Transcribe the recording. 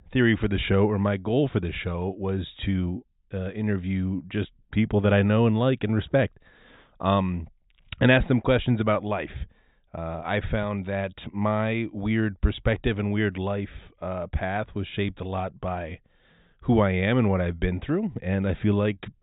theory for the show, or my goal for the show, was to uh, interview just people that I know and like and respect, um, and ask them questions about life. Uh, I found that my weird perspective and weird life uh, path was shaped a lot by. Who I am and what I've been through, and I feel like